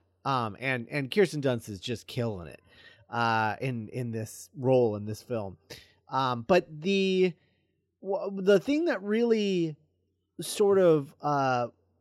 um and and kirsten dunst is just killing it uh, in in this role in this film um but the the thing that really, sort of,